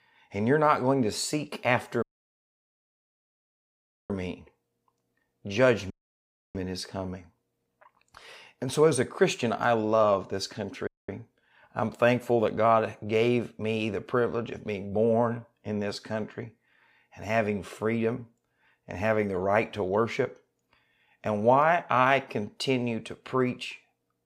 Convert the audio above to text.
and you're not going to seek after me, judgment is coming. And so, as a Christian, I love this country. I'm thankful that God gave me the privilege of being born in this country and having freedom and having the right to worship. And why I continue to preach